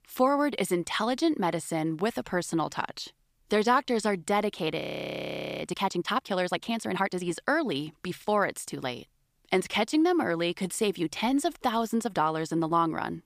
Forward is intelligent medicine with a personal touch. Their doctors are dedicated to catching top killers like cancer and heart disease early before it's too late. And catching them early could save you tens of thousands of dollars in the long run.